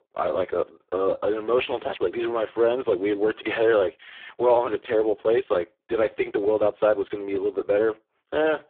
I, like a, a an emotional attachment. Like these were my friends. Like we had worked together. Like we're all in a terrible place. Like did I think the world outside was going to be a little bit better? Eh,